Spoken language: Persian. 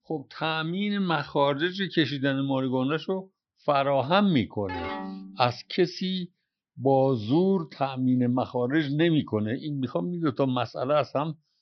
خب تامین مخارج کشیدن ماریگوانا رو فراهم میکنه از کسی با زور تأمین مخارج نمیکنه این میخوام این می تا مسئله از هم